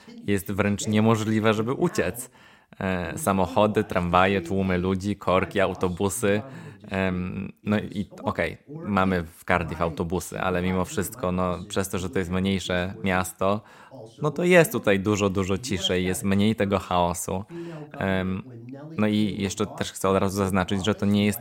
jest wręcz niemożliwe, żeby uciec samochody, tramwaje, tłumy ludzi, korki, autobusy. No i okej, okay, mamy w Cardiff autobusy, ale mimo wszystko no, przez to, że to jest mniejsze miasto, no to jest tutaj dużo, dużo ciszej, jest mniej tego chaosu. No i jeszcze też chcę od razu zaznaczyć, że to nie